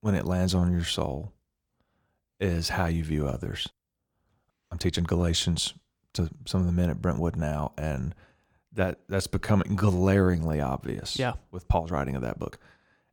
when it lands on your soul is how you view others i'm teaching galatians to some of the men at brentwood now and that, that's becoming glaringly obvious yeah. with paul's writing of that book